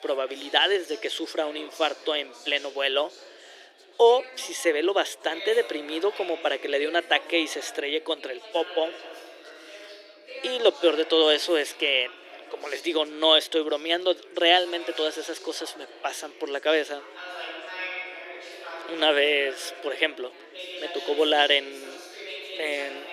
de que sufra un infarto en pleno vuelo. O si se ve lo bastante deprimido como para que le dé un ataque y se estrelle contra el popo. Y lo peor de todo eso es que, como les digo, no estoy bromeando. Realmente todas esas cosas me pasan por la cabeza. Una vez, por ejemplo, me tocó volar en en